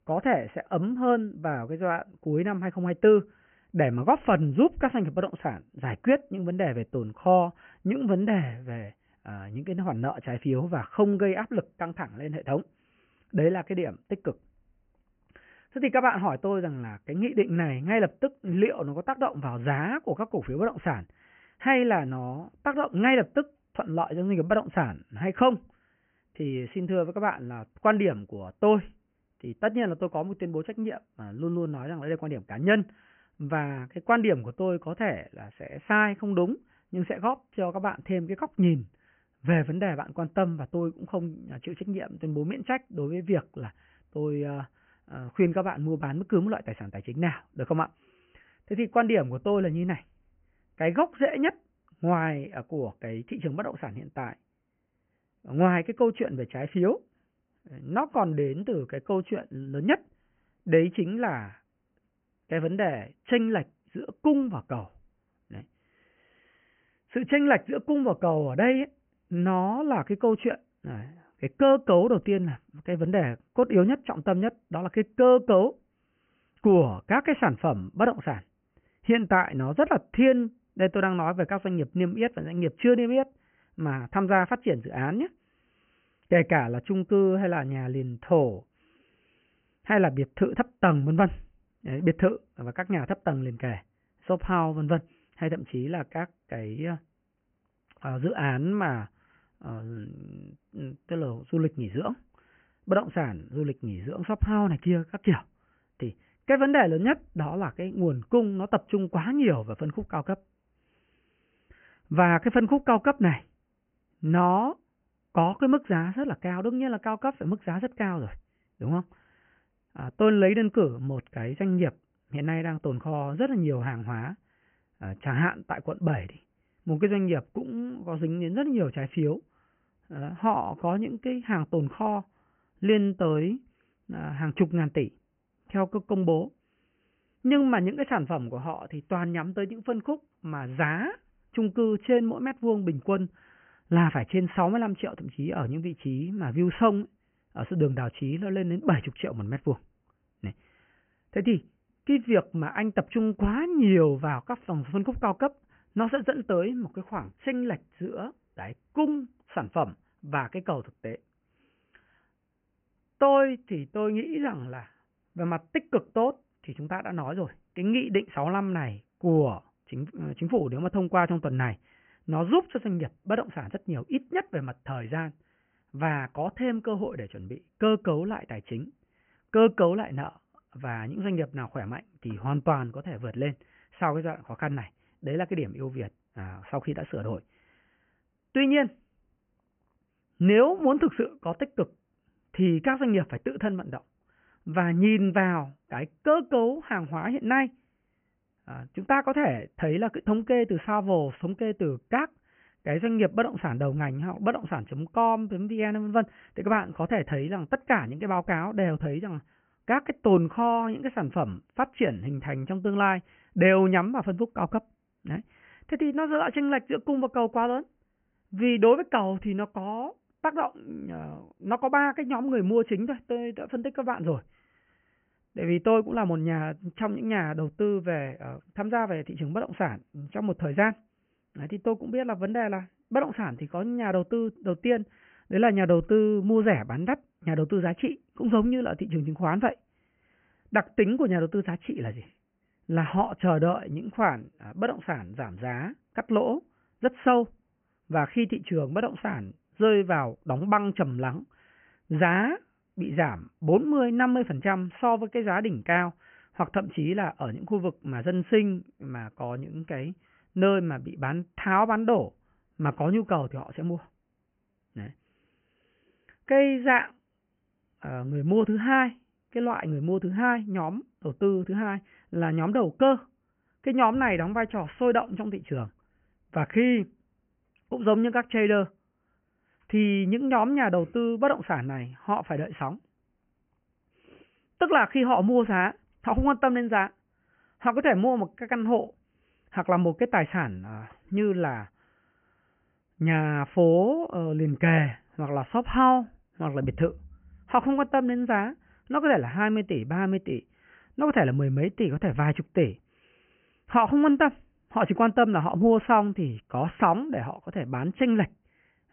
có thể sẽ ấm hơn vào cái giai đoạn cuối năm 2024 để mà góp phần giúp các doanh nghiệp bất động sản giải quyết những vấn đề về tồn kho, những vấn đề về uh, những cái khoản nợ trái phiếu và không gây áp lực căng thẳng lên hệ thống. Đấy là cái điểm tích cực. Thế thì các bạn hỏi tôi rằng là cái nghị định này ngay lập tức liệu nó có tác động vào giá của các cổ phiếu bất động sản? hay là nó tác động ngay lập tức thuận lợi cho doanh nghiệp bất động sản hay không thì xin thưa với các bạn là quan điểm của tôi thì tất nhiên là tôi có một tuyên bố trách nhiệm mà luôn luôn nói rằng đây là quan điểm cá nhân và cái quan điểm của tôi có thể là sẽ sai không đúng nhưng sẽ góp cho các bạn thêm cái góc nhìn về vấn đề bạn quan tâm và tôi cũng không chịu trách nhiệm tuyên bố miễn trách đối với việc là tôi khuyên các bạn mua bán bất cứ một loại tài sản tài chính nào được không ạ thế thì quan điểm của tôi là như thế này cái gốc rễ nhất ngoài của cái thị trường bất động sản hiện tại ngoài cái câu chuyện về trái phiếu nó còn đến từ cái câu chuyện lớn nhất đấy chính là cái vấn đề tranh lệch giữa cung và cầu đấy. sự tranh lệch giữa cung và cầu ở đây ấy, nó là cái câu chuyện cái cơ cấu đầu tiên là cái vấn đề cốt yếu nhất trọng tâm nhất đó là cái cơ cấu của các cái sản phẩm bất động sản hiện tại nó rất là thiên đây tôi đang nói về các doanh nghiệp niêm yết và doanh nghiệp chưa niêm yết mà tham gia phát triển dự án nhé. Kể cả là chung cư hay là nhà liền thổ hay là biệt thự thấp tầng vân vân Biệt thự và các nhà thấp tầng liền kề, shop house vân vân Hay thậm chí là các cái uh, dự án mà uh, tức là du lịch nghỉ dưỡng bất động sản, du lịch nghỉ dưỡng, shop house này kia, các kiểu. Thì cái vấn đề lớn nhất đó là cái nguồn cung nó tập trung quá nhiều vào phân khúc cao cấp và cái phân khúc cao cấp này nó có cái mức giá rất là cao đương nhiên là cao cấp phải mức giá rất cao rồi đúng không à, tôi lấy đơn cử một cái doanh nghiệp hiện nay đang tồn kho rất là nhiều hàng hóa à, chẳng hạn tại quận bảy một cái doanh nghiệp cũng có dính đến rất là nhiều trái phiếu à, họ có những cái hàng tồn kho lên tới hàng chục ngàn tỷ theo cái công bố nhưng mà những cái sản phẩm của họ thì toàn nhắm tới những phân khúc mà giá chung cư trên mỗi mét vuông bình quân là phải trên 65 triệu thậm chí ở những vị trí mà view sông ở sự đường đào trí nó lên đến 70 triệu một mét vuông. Này. Thế thì cái việc mà anh tập trung quá nhiều vào các phòng phân khúc cao cấp nó sẽ dẫn tới một cái khoảng chênh lệch giữa cái cung sản phẩm và cái cầu thực tế. Tôi thì tôi nghĩ rằng là về mặt tích cực tốt thì chúng ta đã nói rồi. Cái nghị định 65 này của Chính, chính phủ nếu mà thông qua trong tuần này nó giúp cho doanh nghiệp bất động sản rất nhiều ít nhất về mặt thời gian và có thêm cơ hội để chuẩn bị cơ cấu lại tài chính, cơ cấu lại nợ và những doanh nghiệp nào khỏe mạnh thì hoàn toàn có thể vượt lên sau cái giai đoạn khó khăn này. Đấy là cái điểm ưu Việt à, sau khi đã sửa đổi. Tuy nhiên, nếu muốn thực sự có tích cực thì các doanh nghiệp phải tự thân vận động và nhìn vào cái cơ cấu hàng hóa hiện nay À, chúng ta có thể thấy là cái thống kê từ Saval, thống kê từ các cái doanh nghiệp bất động sản đầu ngành họ bất động sản.com, vn vân vân. Thì các bạn có thể thấy rằng tất cả những cái báo cáo đều thấy rằng các cái tồn kho những cái sản phẩm phát triển hình thành trong tương lai đều nhắm vào phân khúc cao cấp. Đấy. Thế thì nó dựa lại tranh lệch giữa cung và cầu quá lớn. Vì đối với cầu thì nó có tác động nó có ba cái nhóm người mua chính thôi, tôi đã phân tích các bạn rồi tại vì tôi cũng là một nhà trong những nhà đầu tư về tham gia về thị trường bất động sản trong một thời gian thì tôi cũng biết là vấn đề là bất động sản thì có nhà đầu tư đầu tiên đấy là nhà đầu tư mua rẻ bán đắt nhà đầu tư giá trị cũng giống như là thị trường chứng khoán vậy đặc tính của nhà đầu tư giá trị là gì là họ chờ đợi những khoản bất động sản giảm giá cắt lỗ rất sâu và khi thị trường bất động sản rơi vào đóng băng trầm lắng giá bị giảm 40 50% so với cái giá đỉnh cao hoặc thậm chí là ở những khu vực mà dân sinh mà có những cái nơi mà bị bán tháo bán đổ mà có nhu cầu thì họ sẽ mua. Đấy. Cái dạng uh, người mua thứ hai, cái loại người mua thứ hai, nhóm đầu tư thứ hai là nhóm đầu cơ. Cái nhóm này đóng vai trò sôi động trong thị trường. Và khi cũng giống như các trader thì những nhóm nhà đầu tư bất động sản này Họ phải đợi sóng Tức là khi họ mua giá Họ không quan tâm đến giá Họ có thể mua một cái căn hộ Hoặc là một cái tài sản như là Nhà phố uh, liền kề Hoặc là shop house Hoặc là biệt thự Họ không quan tâm đến giá Nó có thể là 20 tỷ, 30 tỷ Nó có thể là mười mấy tỷ, có thể vài chục tỷ Họ không quan tâm Họ chỉ quan tâm là họ mua xong Thì có sóng để họ có thể bán tranh lệch